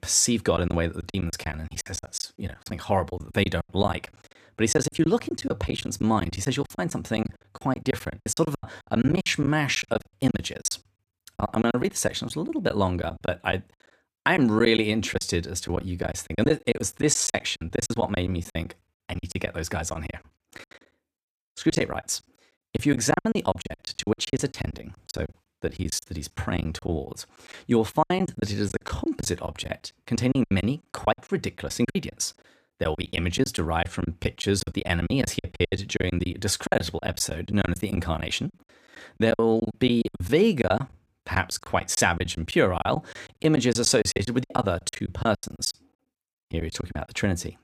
perceive God in the way that the demons can, and he says that's, you know, something horrible that they don't like. But he says, if you look into a patient's mind, he says you'll find something quite different. It's sort of a, a mishmash of images. I'm going to read the section. It was a little bit longer, but I, am really interested as to what you guys think. And it was this section. This is what made me think I need to get those guys on here. Screwtape writes, if you examine the object to which he is attending, so that he's that he's praying towards, you will find that it is a composite object containing many quite ridiculous ingredients. There will be images derived from pictures of the enemy as he appeared during the discreditable episode known as the Incarnation. There will be vaguer, perhaps quite savage and puerile, images associated with the other two persons. Here he's talking about the Trinity,